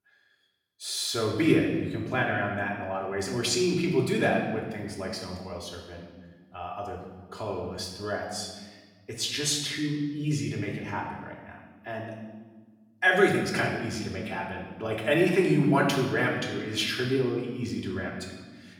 so be it. You can plan around that in a lot of ways, and we're seeing people do that with things like Stone Coil Serpent, uh, other colorless threats. It's just too easy to make it happen right now, and. Everything's kind of easy to make happen. Like anything you want to ramp to it is trivially easy to ramp to.